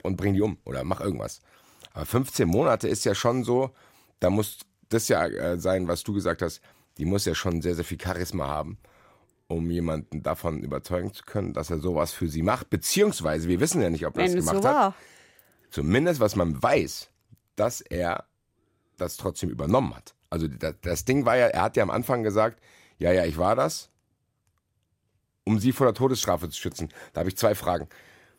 und bring die um oder mach irgendwas. Aber 15 Monate ist ja schon so, da muss das ja sein, was du gesagt hast, die muss ja schon sehr, sehr viel Charisma haben, um jemanden davon überzeugen zu können, dass er sowas für sie macht, beziehungsweise wir wissen ja nicht, ob er ja, das ist gemacht so hat. Zumindest was man weiß, dass er das trotzdem übernommen hat. Also das Ding war ja, er hat ja am Anfang gesagt, ja, ja, ich war das, um sie vor der Todesstrafe zu schützen. Da habe ich zwei Fragen.